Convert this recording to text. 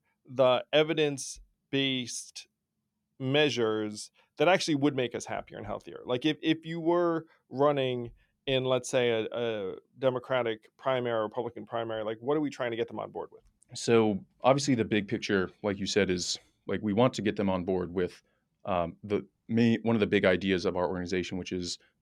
the evidence-based measures that actually would make us happier and healthier like if, if you were running in let's say a, a democratic primary or republican primary like what are we trying to get them on board with so obviously the big picture like you said is like we want to get them on board with um, the main, one of the big ideas of our organization which is